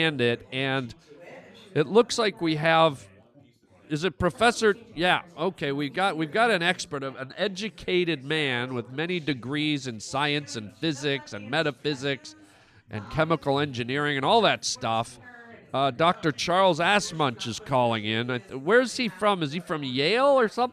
it, and it looks like we have—is it Professor? Yeah, okay, we've got we've got an expert, an educated man with many degrees in science and physics and metaphysics and chemical engineering and all that stuff uh, dr charles Asmunch is calling in I th- where's he from is he from yale or